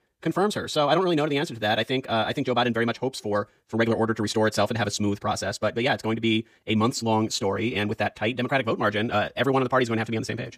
Confirms her, so I don't really know the answer to that. I think uh, I think Joe Biden very much hopes for, for regular order to restore itself and to have a smooth process. But but yeah, it's going to be a months long story, and with that tight Democratic vote margin, uh, everyone in the party is going to have to be on the same page.